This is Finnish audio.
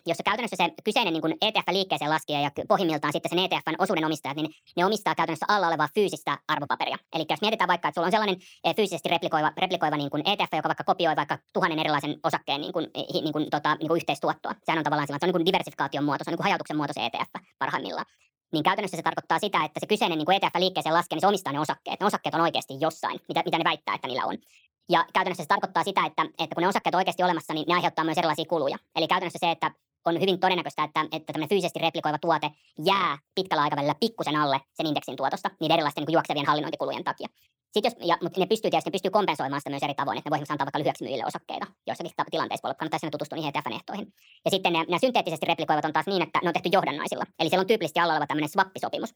jossa käytännössä se kyseinen niin ETF-liikkeeseen laskija ja pohjimmiltaan sen ETF-osuuden omistajat, niin ne omistaa käytännössä alla olevaa fyysistä arvopaperia. Eli jos mietitään vaikka, että sulla on sellainen fyysisesti replikoiva, replikoiva niin kuin ETF, joka vaikka kopioi vaikka tuhannen erilaisen osakkeen niin, kuin, niin, kuin, tota, niin kuin yhteistuottoa. Sehän on tavallaan sillä, se on niin kuin diversifikaation muoto, se on niin kuin hajautuksen muoto se ETF parhaimmillaan. Niin käytännössä se tarkoittaa sitä, että se kyseinen niin ETF liikkeeseen laskee, niin se omistaa ne osakkeet. Ne osakkeet on oikeasti jossain, mitä, mitä, ne väittää, että niillä on. Ja käytännössä se tarkoittaa sitä, että, että kun ne osakkeet on oikeasti olemassa, niin ne aiheuttaa myös erilaisia kuluja. Eli käytännössä se, että on hyvin todennäköistä, että, että tämmöinen fyysisesti replikoiva tuote jää pitkällä aikavälillä pikkusen alle sen indeksin tuotosta, niiden erilaisten, niin erilaisten juoksevien hallinnointikulujen takia. Jos, ja, mutta ne pystyy tietysti ne pystyy kompensoimaan sitä myös eri tavoin, että ne voi antaa vaikka lyhyeksi myyjille osakkeita. Joissakin tilanteissa kannattaisi tutustua niihin ETF-ehtoihin. Ja sitten nämä synteettisesti replikoivat on taas niin, että ne on tehty johdannaisilla. Eli siellä on tyypillisesti alla oleva tämmöinen swap-sopimus,